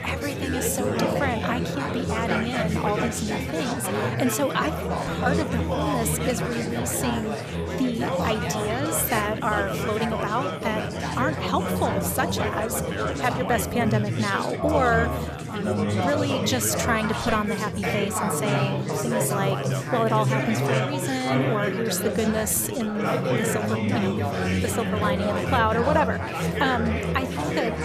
everything is so different i can't be adding in all these new things and so i think part of the wholeness is releasing the ideas that are floating about that aren't helpful such as have your best pandemic now or really just trying to put on the happy face and saying things like well it all happens for a reason or here's the goodness in the silver you know the the silver lining in the cloud or whatever um, i think that